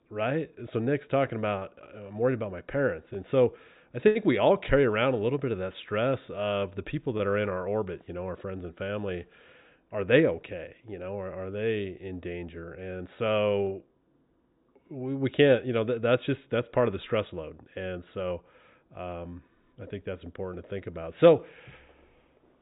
right so nick's talking about i'm worried about my parents and so i think we all carry around a little bit of that stress of the people that are in our orbit you know our friends and family are they okay you know or are they in danger and so we, we can't you know th- that's just that's part of the stress load and so um, i think that's important to think about so